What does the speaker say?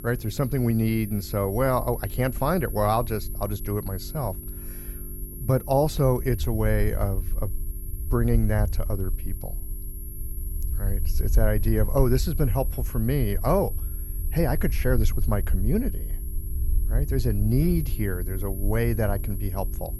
Right, there's something we need, and so well, oh, I can't find it. Well, I'll just I'll just do it myself. But also, it's a way of of bringing that to other people. Right, it's, it's that idea of oh, this has been helpful for me. Oh hey i could share this with my community right there's a need here there's a way that i can be helpful